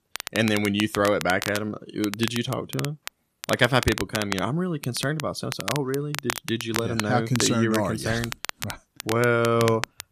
and then when you throw it back at him, did you talk to him? Like I've had people come, you know, I'm really concerned about so-and-so. Oh really? Did did you let him yeah. know how that you were are concerned? You. right. Well,